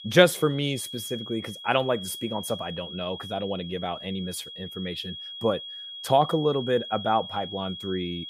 just for me specifically, because I don't like to speak on stuff I don't know, because I don't want to give out any misinformation, but talk a little bit about pipeline three